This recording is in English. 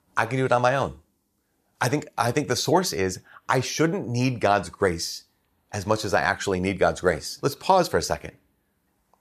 I can do it on my own. I think, I think the source is I shouldn't need God's grace as much as I actually need God's grace. Let's pause for a second.